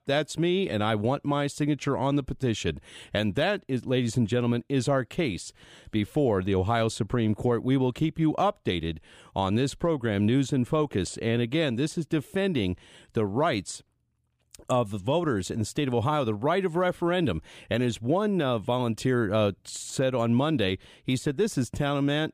that's me, and I want my signature on the petition." And that is, ladies and gentlemen, is our case before the Ohio Supreme Court. We will keep you updated on this program, News and Focus. And again, this is defending the rights of the voters in the state of ohio the right of referendum and as one uh, volunteer uh, said on monday he said this is tantamount